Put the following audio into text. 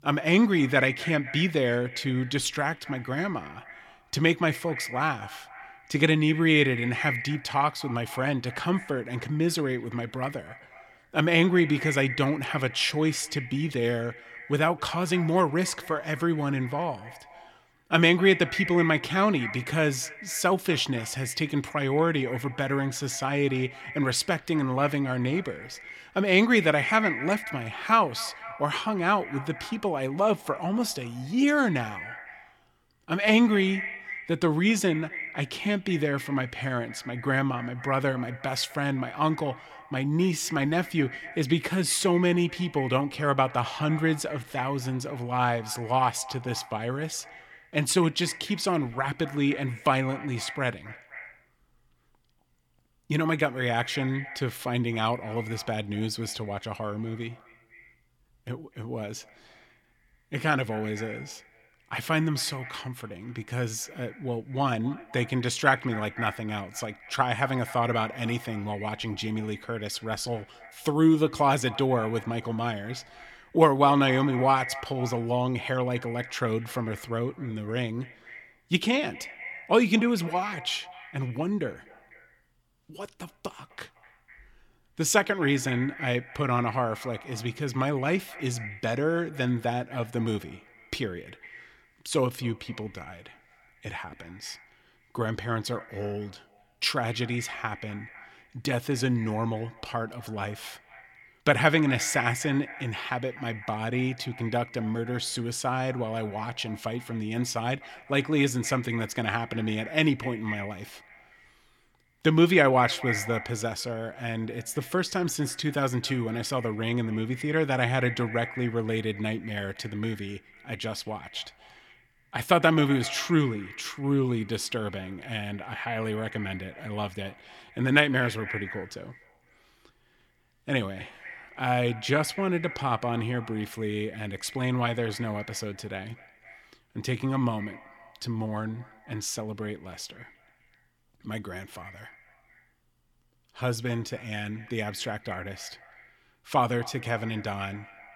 I'm angry that I can't be there to distract my grandma, to make my folks laugh, to get inebriated and have deep talks with my friend, to comfort and commiserate with my brother. I'm angry because I don't have a choice to be there without causing more risk for everyone involved. I'm angry at the people in my county because selfishness has taken priority over bettering society and respecting and loving our neighbors. I'm angry that I haven't left my house or hung out with the people I love for almost a year now. I'm angry that the reason I can't be there for my parents, my grandma, my brother, my best friend, my uncle, my niece, my nephew, is because so many people don't care about the hundreds of thousands of lives lost to this virus. And so it just keeps on rapidly and violently spreading. You know, my gut reaction to finding out all of this bad news was to watch a horror movie. It, it was. It kind of always is. I find them so comforting because, uh, well, one, they can distract me like nothing else. Like, try having a thought about anything while watching Jamie Lee Curtis wrestle through the closet door with Michael Myers, or while Naomi Watts pulls a long hair like electrode from her throat in the ring. You can't. All you can do is watch and wonder what the fuck. The second reason I put on a horror flick is because my life is better than that of the movie, period. So, a few people died. It happens. Grandparents are old. Tragedies happen. Death is a normal part of life. But having an assassin inhabit my body to conduct a murder suicide while I watch and fight from the inside likely isn't something that's going to happen to me at any point in my life. The movie I watched was The Possessor, and it's the first time since 2002 when I saw The Ring in the movie theater that I had a directly related nightmare to the movie I just watched i thought that movie was truly truly disturbing and i highly recommend it i loved it and the nightmares were pretty cool too anyway i just wanted to pop on here briefly and explain why there's no episode today i'm taking a moment to mourn and celebrate lester my grandfather husband to anne the abstract artist father to kevin and don